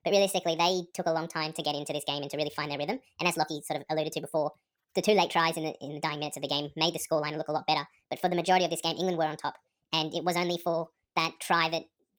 But realistically, they took a long time to get into this game and to really find their rhythm. And as Lockie sort of alluded to before, the two late tries in the in the dying minutes of the game made the scoreline look a lot better. But for the majority of this game, England were on top, and it was only for that try that